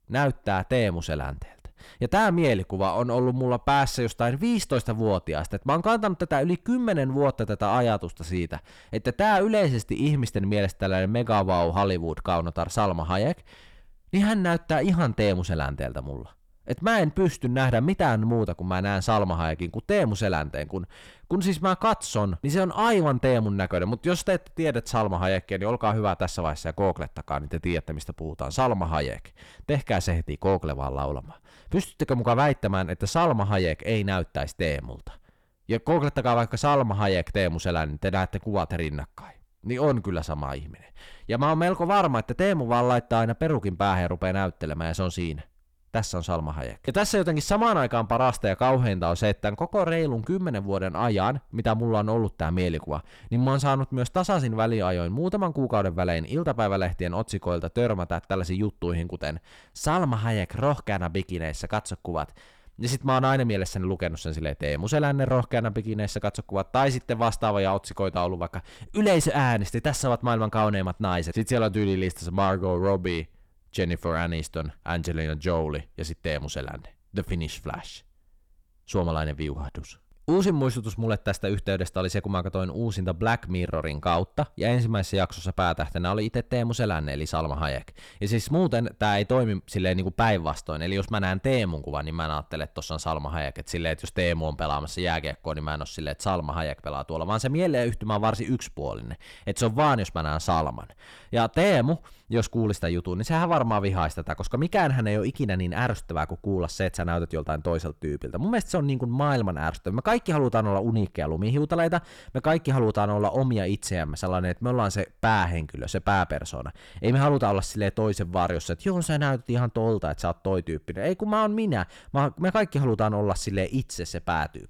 näyttää Teemu ja tämä mielikuva on ollut mulla päässä jostain 15-vuotiaista. Et mä oon kantanut tätä yli 10 vuotta tätä ajatusta siitä, että tää yleisesti ihmisten mielestä tällainen megavau wow Hollywood-kaunotar Salma Hayek, niin hän näyttää ihan teemuselänteeltä mulla. Että mä en pysty nähdä mitään muuta, kuin mä näen Salmahajekin kuin Teemu Kun, kun siis mä katson, niin se on aivan Teemun näköinen. Mutta jos te ette tiedä niin olkaa hyvä tässä vaiheessa ja googlettakaa, niin te tiedätte, mistä puhutaan. Salmahajek. Tehkää se heti vaan laulama. Pystyttekö mukaan väittämään, että salmahajek ei näyttäisi Teemulta? Ja googlettakaa vaikka salmahajek Teemu Selän, niin te näette kuvat rinnakkain. Niin on kyllä sama ihminen. Ja mä oon melko varma, että Teemu vaan laittaa aina perukin päähän ja rupeaa näyttelemään ja se on siinä tässä on Salma Hayek. Ja tässä jotenkin samaan aikaan parasta ja kauheinta on se, että tämän koko reilun kymmenen vuoden ajan, mitä mulla on ollut tämä mielikuva, niin mä oon saanut myös tasaisin väliajoin muutaman kuukauden välein iltapäivälehtien otsikoilta törmätä tällaisiin juttuihin, kuten Salma Hayek rohkeana bikineissä katsokuvat. Ja sit mä oon aina mielessäni lukenut sen silleen, että ei rohkeana bikineissä katsokuvat, tai sitten vastaava ja otsikoita on ollut vaikka Yleisö äänesti, tässä ovat maailman kauneimmat naiset. Sit siellä on tyylilistassa Margot Robbie, Jennifer Aniston, Angelina Jolie ja sitten Teemu Selänne. The Finish Flash. Suomalainen viuhadus. Uusin muistutus mulle tästä yhteydestä oli se, kun mä katsoin uusinta Black Mirrorin kautta, ja ensimmäisessä jaksossa päätähtänä oli itse Teemu Selänne, eli Salma Hayek. Ja siis muuten tämä ei toimi silleen niin päinvastoin, eli jos mä näen Teemun kuvan, niin mä en ajattele, että tuossa on Salma Hayek, että silleen, että jos Teemu on pelaamassa jääkiekkoa, niin mä en oo silleen, että Salma Hayek pelaa tuolla, vaan se mieleen yhtymä on varsin yksipuolinen, että se on vaan, jos mä näen Salman. Ja Teemu, jos kuulisi sitä jutua, niin sehän varmaan vihaista, tätä, koska mikään hän ei ole ikinä niin ärsyttävää kuin kuulla se, että sä näytät joltain toiselta tyypiltä. Mun mielestä se on niin kuin maailman ärsyttävää. Me kaikki halutaan olla uniikkeja lumihiutaleita, me kaikki halutaan olla omia itseämme, sellainen, että me ollaan se päähenkilö, se pääpersona. Ei me haluta olla sille toisen varjossa, että joo, sä näytät ihan tolta, että sä oot toi tyyppinen. Ei kun mä oon minä, me kaikki halutaan olla sille itse se